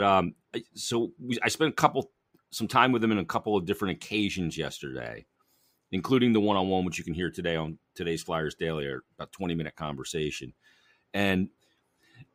um so we, I spent a couple some time with them in a couple of different occasions yesterday. Including the one-on-one, which you can hear today on today's Flyers Daily, or about twenty-minute conversation, and